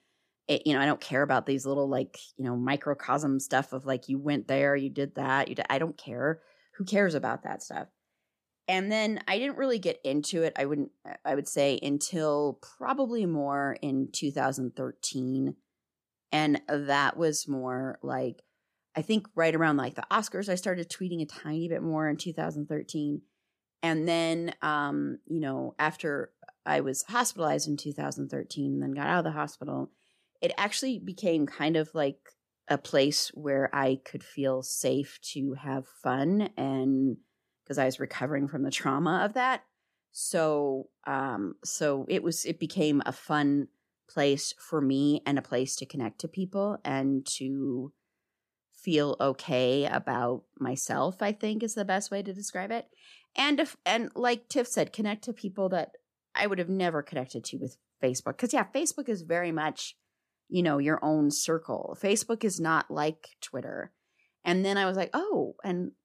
it, you know, I don't care about these little like, you know, microcosm stuff of like, you went there, you did that. You did, I don't care. Who cares about that stuff? and then i didn't really get into it i wouldn't i would say until probably more in 2013 and that was more like i think right around like the oscars i started tweeting a tiny bit more in 2013 and then um you know after i was hospitalized in 2013 and then got out of the hospital it actually became kind of like a place where i could feel safe to have fun and because I was recovering from the trauma of that. So um, so it was it became a fun place for me and a place to connect to people and to feel okay about myself, I think is the best way to describe it. And if, and like Tiff said, connect to people that I would have never connected to with Facebook because yeah, Facebook is very much, you know, your own circle. Facebook is not like Twitter. And then I was like, oh, and